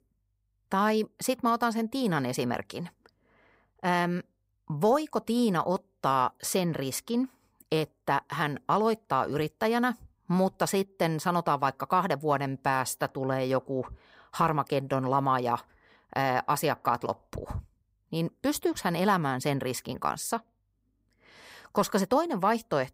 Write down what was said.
Tai sitten mä otan sen Tiinan esimerkin. Öö, voiko Tiina ottaa sen riskin, että hän aloittaa yrittäjänä, mutta sitten sanotaan vaikka kahden vuoden päästä tulee joku harmakeddon lama ja öö, asiakkaat loppuu. Niin pystyykö hän elämään sen riskin kanssa? Koska se toinen